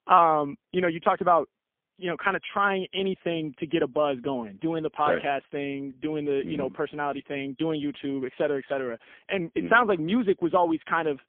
um, you know, you talked about, you know, kind of trying anything to get a buzz going, doing the podcast right. thing, doing the, mm-hmm. you know, personality thing, doing YouTube, et cetera, et cetera. And it mm-hmm. sounds like music was always kind of